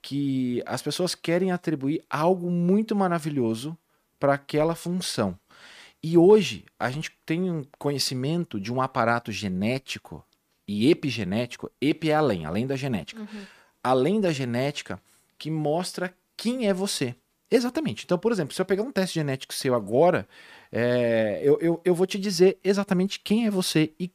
que as pessoas querem atribuir algo muito maravilhoso para aquela função. E hoje, a gente tem um conhecimento de um aparato genético. E epigenético, EP é além, além da genética. Uhum. Além da genética que mostra quem é você. Exatamente. Então, por exemplo, se eu pegar um teste genético seu agora, é, eu, eu, eu vou te dizer exatamente quem é você e